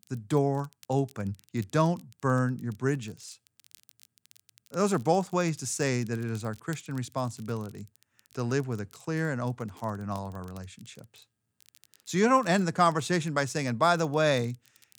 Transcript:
the door open. You don't burn your bridges. Those are both ways to say that it is our Christian responsibility to live with a clear and open heart in all of our relationships. So you don't end the conversation by saying, and by the way,